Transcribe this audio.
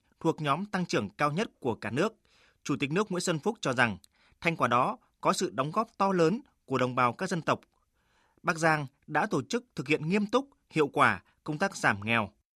thuộc nhóm tăng trưởng cao nhất của cả nước. Chủ tịch nước Nguyễn Xuân Phúc cho rằng, thành quả đó có sự đóng góp to lớn của đồng bào các dân tộc. Bắc Giang đã tổ chức thực hiện nghiêm túc, hiệu quả công tác giảm nghèo